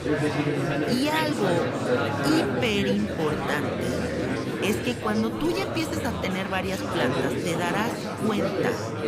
Y algo hiper importante. Es que cuando tú ya empieces a tener varias plantas, te darás cuenta